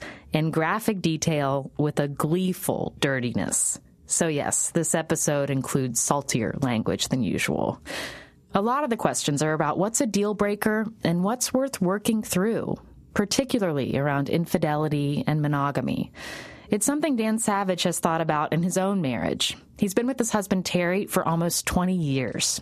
in graphic detail with a gleeful dirtiness. So, yes, this episode includes saltier language than usual. A lot of the questions are about what's a deal breaker and what's worth working through, particularly around infidelity and monogamy. It's something Dan Savage has thought about in his own marriage. He's been with his husband, Terry, for almost 20 years.